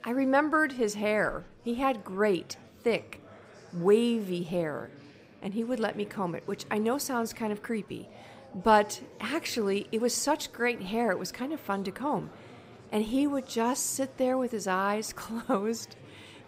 i remembered his hair he had great thick wavy hair and he would let me comb it which i know sounds kind of creepy but actually it was such great hair it was kind of fun to comb and he would just sit there with his eyes closed,